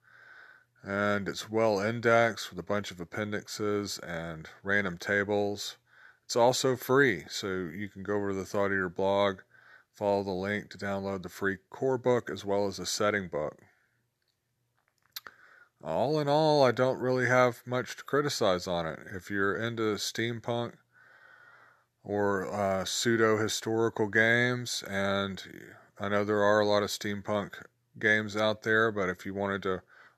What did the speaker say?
and it's well indexed with a bunch of appendixes and random tables. It's also free. So you can go over to the Thought Eater blog, follow the link to download the free core book as well as a setting book all in all, i don't really have much to criticize on it. if you're into steampunk or uh, pseudo-historical games, and i know there are a lot of steampunk games out there, but if you wanted to